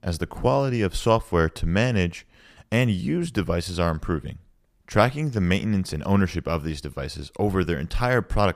as the quality of software to manage and use devices are improving. Tracking the maintenance and ownership of these devices over their entire